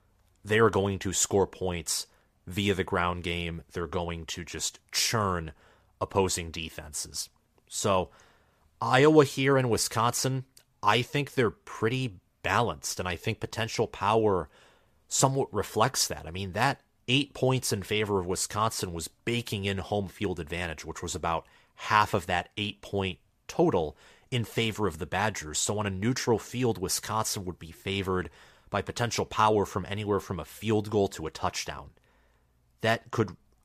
they're going to score points via the ground game. They're going to just churn opposing defenses. So Iowa here in Wisconsin, I think they're pretty balanced. And I think potential power somewhat reflects that. I mean that Eight points in favor of Wisconsin was baking in home field advantage, which was about half of that eight point total in favor of the Badgers. So, on a neutral field, Wisconsin would be favored by potential power from anywhere from a field goal to a touchdown. That could